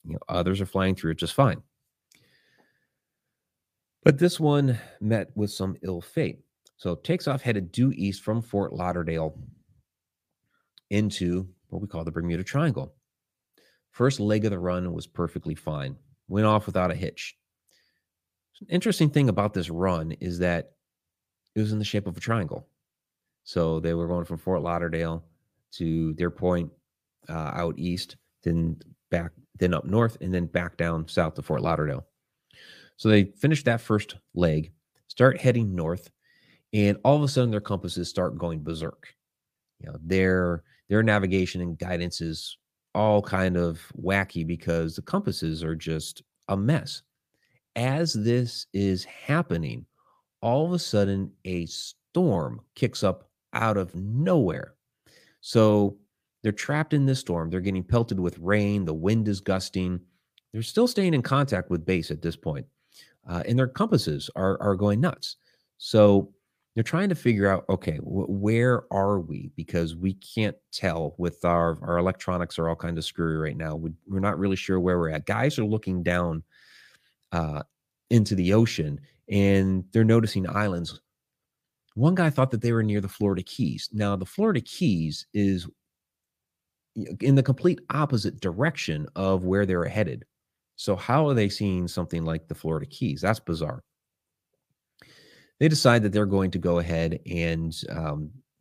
you know, others are flying through it just fine. But this one met with some ill fate. So it takes off, headed due east from Fort Lauderdale into what we call the Bermuda Triangle. First leg of the run was perfectly fine, went off without a hitch. So an interesting thing about this run is that it was in the shape of a triangle. So they were going from Fort Lauderdale to their point uh, out east, then back, then up north, and then back down south to Fort Lauderdale. So they finish that first leg, start heading north, and all of a sudden their compasses start going berserk. You know, their, their navigation and guidance is all kind of wacky because the compasses are just a mess. As this is happening, all of a sudden a storm kicks up out of nowhere. So they're trapped in this storm. They're getting pelted with rain. The wind is gusting. They're still staying in contact with base at this point. Uh, and their compasses are are going nuts so they're trying to figure out okay wh- where are we because we can't tell with our our electronics are all kind of screwy right now we, we're not really sure where we're at guys are looking down uh, into the ocean and they're noticing the islands one guy thought that they were near the florida keys now the florida keys is in the complete opposite direction of where they're headed so, how are they seeing something like the Florida Keys? That's bizarre. They decide that they're going to go ahead and um,